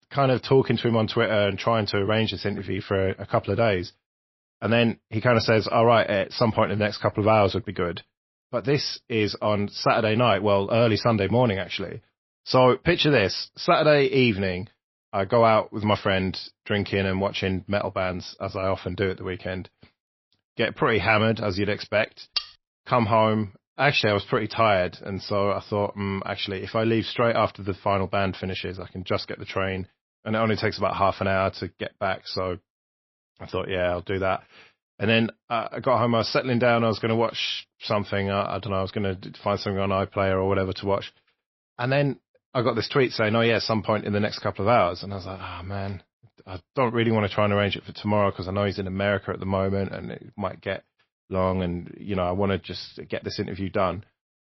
kind of talking to him on Twitter and trying to arrange this interview for a couple of days. And then he kind of says, All right, at some point in the next couple of hours would be good. But this is on Saturday night, well, early Sunday morning, actually. So picture this Saturday evening, I go out with my friend drinking and watching metal bands, as I often do at the weekend, get pretty hammered, as you'd expect, come home actually i was pretty tired and so i thought mm, actually if i leave straight after the final band finishes i can just get the train and it only takes about half an hour to get back so i thought yeah i'll do that and then uh, i got home i was settling down i was going to watch something I, I don't know i was going to find something on iplayer or whatever to watch and then i got this tweet saying oh yeah some point in the next couple of hours and i was like oh man i don't really want to try and arrange it for tomorrow because i know he's in america at the moment and it might get Long and you know I want to just get this interview done,